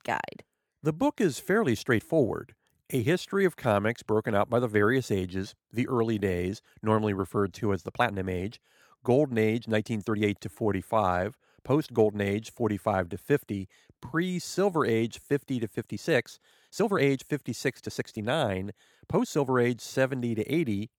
Guide. The book is fairly straightforward: a history of comics broken out by the various ages. The early days, normally referred to as the Platinum Age, Golden Age (1938 to 45), Post Golden Age (45 to 50), Pre Silver Age (50 50 to 56). Silver Age 56 to 69, Post Silver Age 70 to 80